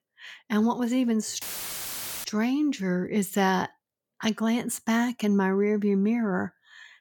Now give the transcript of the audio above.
and what was even stranger is that i glanced back in my rearview mirror